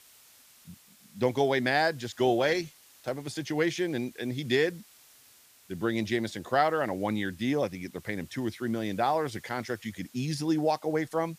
Don't go away mad, just go away, type of a situation. And and he did. They bring in Jamison Crowder on a one-year deal. I think they're paying him two or three million dollars, a contract you could easily walk away from.